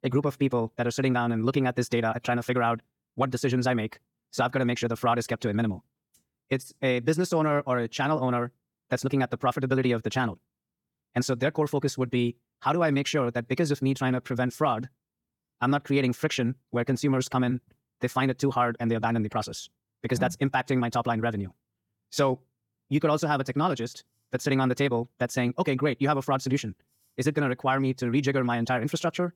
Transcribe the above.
a group of people that are sitting down and looking at this data and trying to figure out what decisions I make. So I've got to make sure the fraud is kept to a minimal. It's a business owner or a channel owner that's looking at the profitability of the channel. And so their core focus would be how do I make sure that because of me trying to prevent fraud, I'm not creating friction where consumers come in, they find it too hard and they abandon the process because mm-hmm. that's impacting my top line revenue. So you could also have a technologist that's sitting on the table that's saying, okay, great, you have a fraud solution. Is it going to require me to rejigger my entire infrastructure?